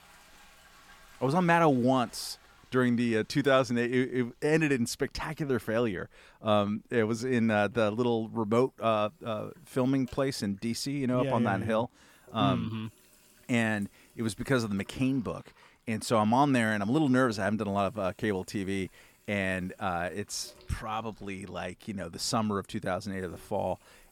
i was on MADO once during the uh, 2008 it, it ended in spectacular failure um, it was in uh, the little remote uh, uh, filming place in d.c. you know yeah, up on yeah, that yeah. hill um, mm-hmm. and it was because of the mccain book and so i'm on there and i'm a little nervous i haven't done a lot of uh, cable tv and uh, it's probably like you know the summer of 2008 or the fall,